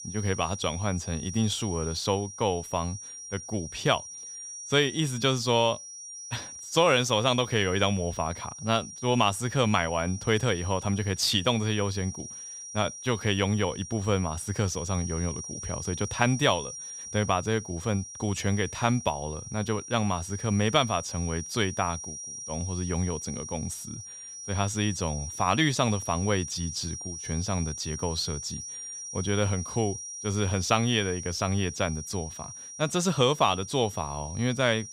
你就可以把它转换成一定数额的收购方的股票。所以意思就是说，所有人手上都可以有一张魔法卡。那如果马斯克买完推特以后，他们就可以启动这些优先股，那就可以拥有一部分马斯克手上拥有的股票，所以就摊掉了，对，把这些股份股权给摊薄了，那就让马斯克没办法成为最大股股东或是拥有整个公司。所以它是一种法律上的防卫机制，股权上的结构设计，我觉得很酷。就是很商业的一个商业战的做法，那这是合法的做法哦，因为在